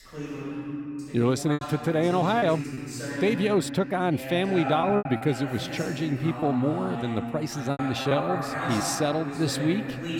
You're listening to Today in Ohio. Dave Yost took on Family Dollar because it was charging people more than the prices on the shelves. He settled this week.